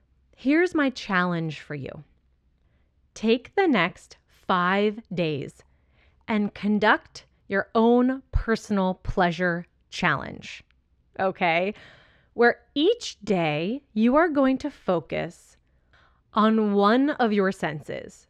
here's my challenge for you take the next five days and conduct your own personal pleasure challenge. Okay, where each day you are going to focus on one of your senses.